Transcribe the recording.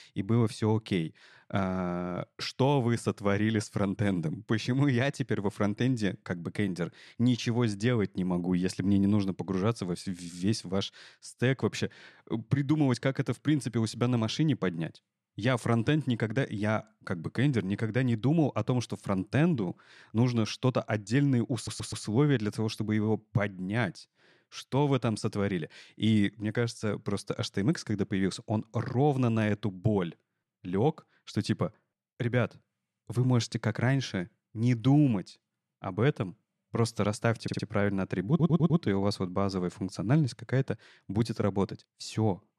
и было все окей. А, что вы сотворили с фронтендом? Почему я теперь во фронтенде, как бы кендер, ничего сделать не могу, если мне не нужно погружаться во весь ваш стек вообще, придумывать, как это в принципе у себя на машине поднять? Я фронтенд никогда, я как бы кендер никогда не думал о том, что фронтенду нужно что-то отдельные условия для того, чтобы его поднять. Что вы там сотворили? И мне кажется, просто HTMX, когда появился, он ровно на эту боль лег, что типа, ребят, вы можете как раньше не думать об этом, Просто расставьте правильно атрибуты, и у вас вот базовая функциональность какая-то будет работать. Все,